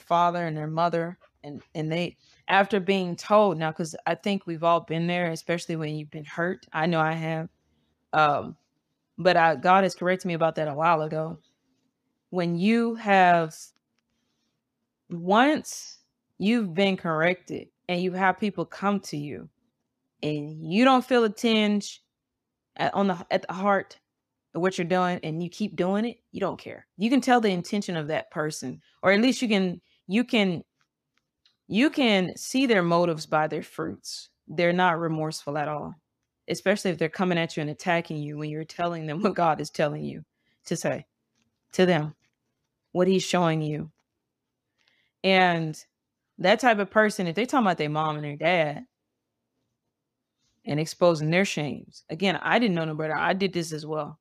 father and their mother, and and they, after being told now, because I think we've all been there, especially when you've been hurt. I know I have, Um, but I, God has corrected me about that a while ago. When you have, once you've been corrected, and you have people come to you, and you don't feel a tinge. At, on the at the heart of what you're doing, and you keep doing it, you don't care. You can tell the intention of that person, or at least you can you can you can see their motives by their fruits. They're not remorseful at all, especially if they're coming at you and attacking you when you're telling them what God is telling you to say to them, what He's showing you. And that type of person, if they talking about their mom and their dad. And exposing their shames again. I didn't know no better. I did this as well.